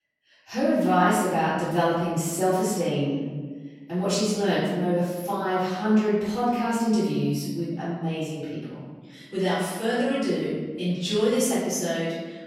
Her advice about developing self-esteem. And what she's learned from over 500 podcast interviews with amazing people. Without further ado, enjoy this episode